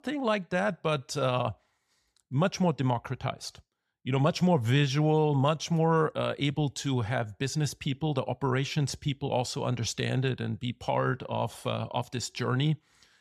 like that but uh, much more democratized you know much more visual much more uh, able to have business people the operations people also understand it and be part of uh, of this journey